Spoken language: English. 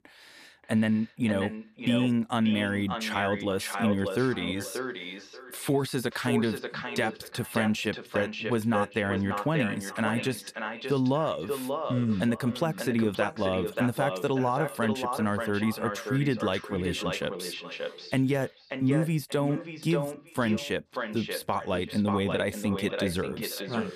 And then, you know, being unmarried, childless in your 30s forces a kind of depth to friendship that was not there in your 20s. And I just, the love mm. and the complexity of that love, and the fact that a lot of friendships in our 30s are treated like relationships. And yet, movies don't give friendship the spotlight in the way that i think it deserves right